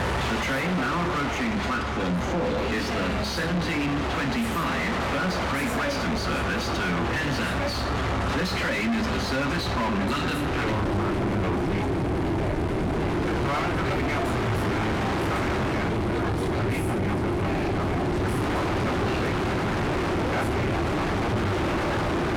from. Corporations and from like society, you know, society, generally speaking, and corporations, especially to the individual. Mm-hmm. And that's not something that we're talking about either. And that i think also concern you chris is about the kind of arms race that mm-hmm. colleges seem right. to be doing what was your thought on that well